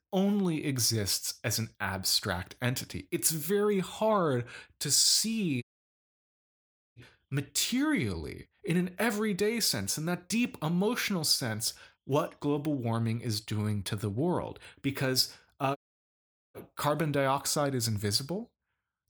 only exists as an abstract entity. It's very hard to see materially in an everyday sense, in that deep emotional sense. What global warming is doing to the world because uh, carbon dioxide is invisible.